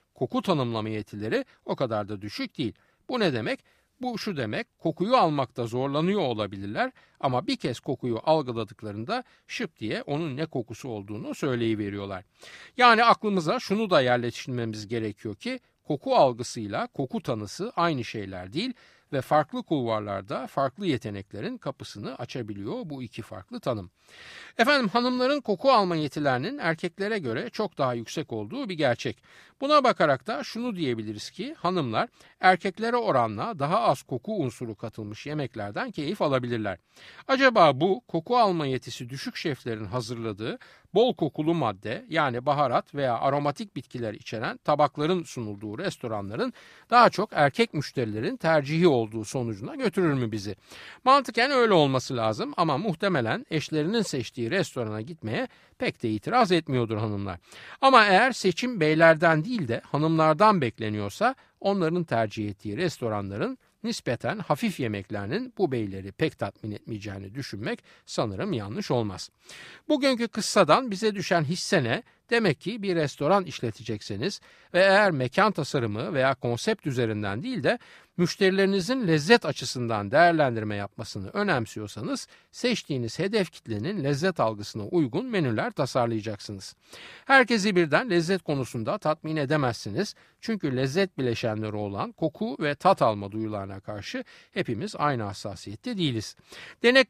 koku tanımlama yetileri o kadar da düşük değil. Bu ne demek? Bu şu demek kokuyu almakta zorlanıyor olabilirler ama bir kez kokuyu algıladıklarında şıp diye onun ne kokusu olduğunu söyleyiveriyorlar. Yani aklımıza şunu da yerleştirmemiz gerekiyor ki koku algısıyla koku tanısı aynı şeyler değil ve farklı kulvarlarda farklı yeteneklerin kapısını açabiliyor bu iki farklı tanım. Efendim hanımların koku alma yetilerinin erkeklere göre çok daha yüksek olduğu bir gerçek. Buna bakarak da şunu diyebiliriz ki hanımlar erkeklere oranla daha az koku unsuru katılmış yemeklerden keyif alabilirler. Acaba bu koku alma yetisi düşük şeflerin hazırladığı Bol kokulu madde yani baharat veya aromatik bitkiler içeren tabakların sunulduğu restoranların daha çok erkek müşterilerin tercihi olduğu sonucuna götürür mü bizi? Mantıken yani öyle olması lazım ama muhtemelen eşlerinin seçtiği restorana gitmeye pek de itiraz etmiyordur hanımlar. Ama eğer seçim beylerden değil de hanımlardan bekleniyorsa onların tercih ettiği restoranların nispeten hafif yemeklerinin bu beyleri pek tatmin etmeyeceğini düşünmek sanırım yanlış olmaz. Bugünkü kıssadan bize düşen hissene Demek ki bir restoran işleteceksiniz ve eğer mekan tasarımı veya konsept üzerinden değil de müşterilerinizin lezzet açısından değerlendirme yapmasını önemsiyorsanız seçtiğiniz hedef kitlenin lezzet algısına uygun menüler tasarlayacaksınız. Herkesi birden lezzet konusunda tatmin edemezsiniz. Çünkü lezzet bileşenleri olan koku ve tat alma duyularına karşı hepimiz aynı hassasiyette değiliz. Denek